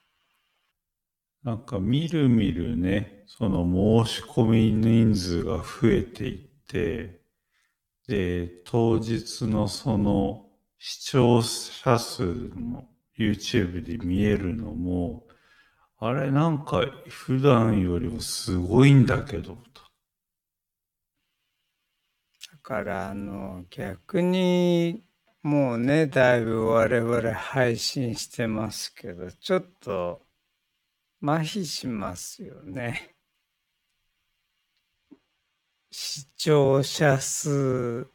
。なんか、みるみるね、その申し込み人数が増えていって、で当日のその視聴者数も YouTube で見えるのも、あれ、なんか普段よりもすごいんだけどと。からあの逆にもうねだいぶ我々配信してますけどちょっと麻痺しますよね。視聴者数